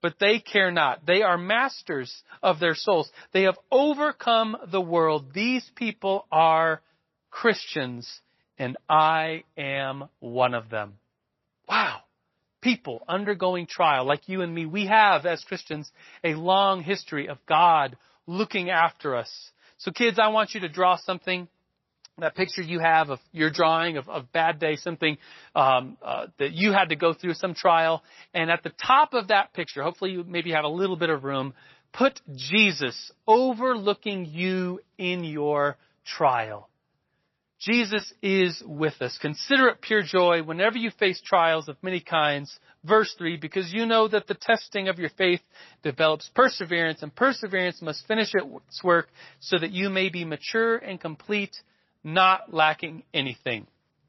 but they care not. They are masters of their souls. They have overcome the world. These people are Christians, and I am one of them. Wow people undergoing trial like you and me we have as christians a long history of god looking after us so kids i want you to draw something that picture you have of your drawing of, of bad day something um, uh, that you had to go through some trial and at the top of that picture hopefully you maybe have a little bit of room put jesus overlooking you in your trial Jesus is with us. Consider it pure joy whenever you face trials of many kinds. Verse three, because you know that the testing of your faith develops perseverance, and perseverance must finish its work so that you may be mature and complete, not lacking anything.